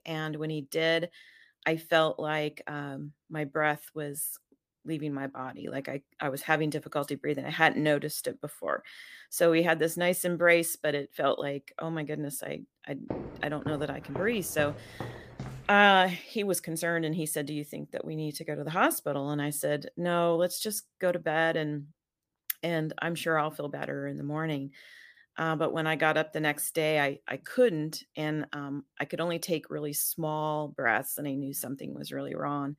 and when he did i felt like um, my breath was leaving my body like I, I was having difficulty breathing i hadn't noticed it before so we had this nice embrace but it felt like oh my goodness i i, I don't know that i can breathe so uh, he was concerned and he said do you think that we need to go to the hospital and i said no let's just go to bed and and i'm sure i'll feel better in the morning uh, but when i got up the next day i i couldn't and um, i could only take really small breaths and i knew something was really wrong